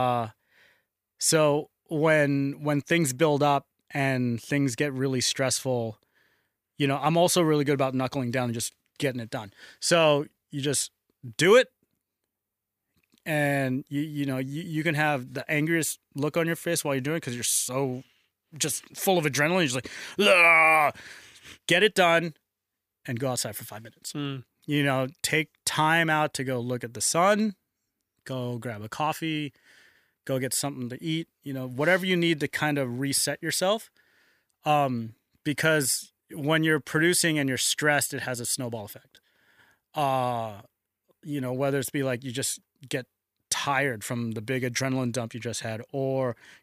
Uh, so when when things build up and things get really stressful, you know, I'm also really good about knuckling down and just getting it done. So you just do it and you, you know you, you can have the angriest look on your face while you're doing it because you're so just full of adrenaline you're just like Aah! get it done and go outside for five minutes mm. you know take time out to go look at the sun go grab a coffee go get something to eat you know whatever you need to kind of reset yourself um, because when you're producing and you're stressed it has a snowball effect uh you know whether it's be like you just get tired from the big adrenaline dump you just had or